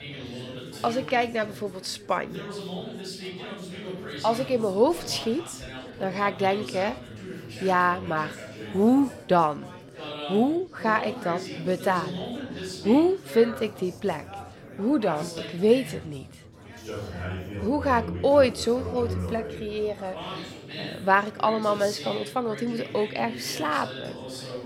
Als ik kijk naar bijvoorbeeld Spanje. Als ik in mijn hoofd schiet, dan ga ik denken. Ja, maar hoe dan? Hoe ga ik dat betalen? Hoe vind ik die plek? Hoe dan? Ik weet het niet. Um, hoe ga ik ooit zo'n grote plek creëren uh, waar ik allemaal mensen kan ontvangen? Want die moeten ook ergens slapen.